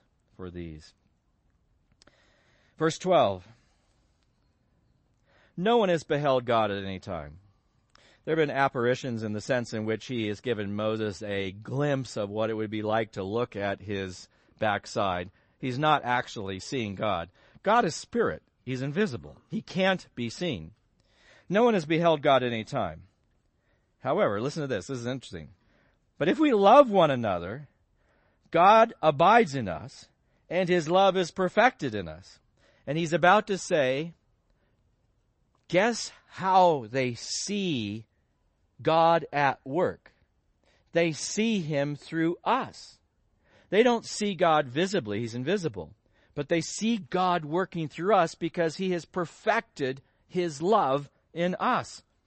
for these. Verse 12 No one has beheld God at any time. There have been apparitions in the sense in which he has given Moses a glimpse of what it would be like to look at his backside. He's not actually seeing God. God is spirit. He's invisible. He can't be seen. No one has beheld God any time. However, listen to this, this is interesting. But if we love one another, God abides in us, and his love is perfected in us. And he's about to say, Guess how they see. God at work. They see Him through us. They don't see God visibly, He's invisible. But they see God working through us because He has perfected His love in us.